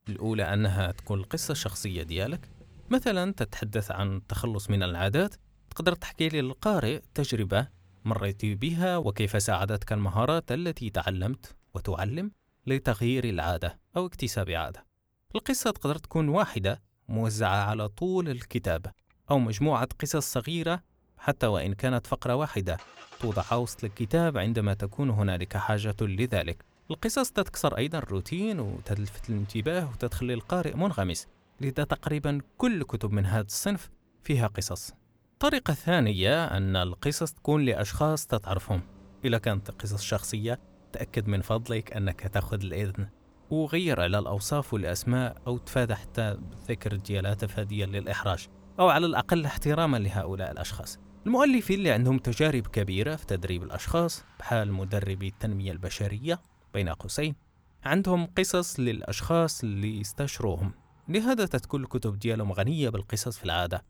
الأولى أنها تكون القصة الشخصية ديالك. مثلاً تتحدث عن التخلص من العادات. تقدر تحكي للقارئ تجربة مريت بها وكيف ساعدتك المهارات التي تعلمت وتعلم لتغيير العادة أو اكتساب عادة. القصة تقدر تكون واحدة موزعة على طول الكتاب أو مجموعة قصص صغيرة حتى وإن كانت فقرة واحدة. توضع وسط الكتاب عندما تكون هنالك حاجة لذلك القصص تتكسر أيضا الروتين وتلفت الانتباه وتدخل القارئ منغمس لذا تقريبا كل كتب من هذا الصنف فيها قصص طريقة ثانية أن القصص تكون لأشخاص تتعرفهم إذا كانت قصص شخصية تأكد من فضلك أنك تأخذ الإذن وغير على الأوصاف والأسماء أو تفادى حتى ذكر ديالات تفاديا للإحراج أو على الأقل احتراما لهؤلاء الأشخاص المؤلفين اللي عندهم تجارب كبيرة في تدريب الأشخاص بحال مدربي التنمية البشرية بين قوسين عندهم قصص للأشخاص اللي استشروهم لهذا تتكون الكتب ديالهم غنية بالقصص في العادة